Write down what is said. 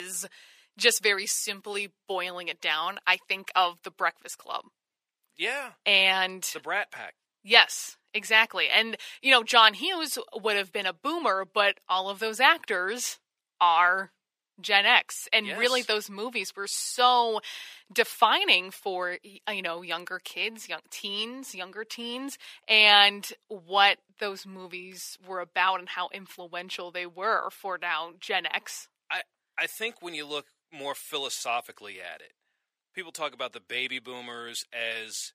just very simply boiling it down. I think of The Breakfast Club, yeah, and The Brat Pack. Yes, exactly. And you know, John Hughes would have been a Boomer, but all of those actors are. Gen X and really those movies were so defining for you know younger kids, young teens, younger teens, and what those movies were about and how influential they were for now Gen X. I, I think when you look more philosophically at it, people talk about the baby boomers as